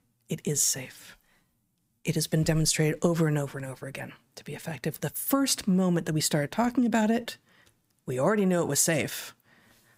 It is safe. It has been demonstrated over and over and over again to be effective. The first moment that we started talking about it, we already knew it was safe.